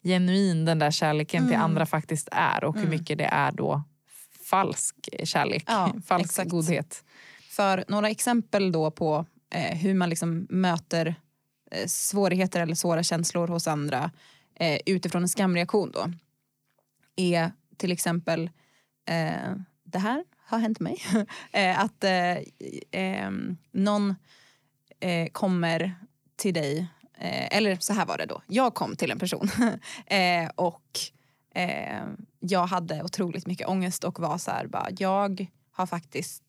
genuin den där kärleken mm. till andra faktiskt är och mm. hur mycket det är då falsk kärlek, ja, falsk godhet. För några exempel då på eh, hur man liksom möter eh, svårigheter eller svåra känslor hos andra eh, utifrån en skamreaktion då är till exempel eh, det här har hänt mig eh, att eh, eh, någon eh, kommer till dig eh, eller så här var det då, jag kom till en person eh, och jag hade otroligt mycket ångest och var så här bara, Jag har faktiskt...